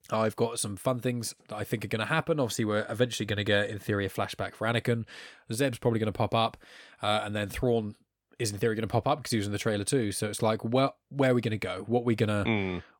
I've got some fun things that I think are going to happen. Obviously, we're eventually going to get in theory a flashback for Anakin. Zeb's probably going to pop up, uh, and then Thrawn is in theory going to pop up because he was in the trailer too. So it's like, well, wh- where are we going to go? What are we going to?